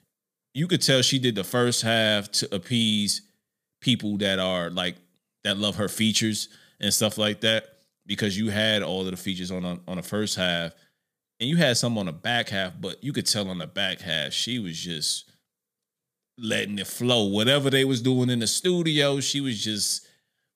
you could tell she did the first half to appease people that are like that love her features. And stuff like that, because you had all of the features on a, on the first half, and you had some on the back half. But you could tell on the back half, she was just letting it flow. Whatever they was doing in the studio, she was just